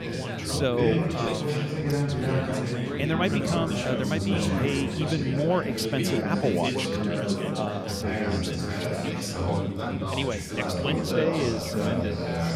so um, yeah and there might become uh, there might be a even more expensive apple watch coming uh, so there's there's that. So, anyway, next Wednesday is uh, is